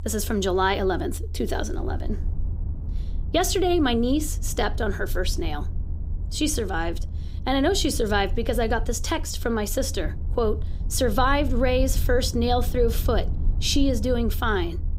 This is from July 11th, 2011. Yesterday, my niece stepped on her first nail. She survived. And I know she survived because I got this text from my sister, quote, survived Ray's first nail through foot. She is doing fine,